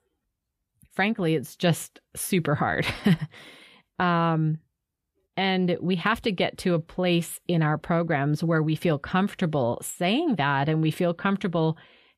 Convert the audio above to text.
frankly, it's just super hard. um, and we have to get to a place in our programs where we feel comfortable saying that and we feel comfortable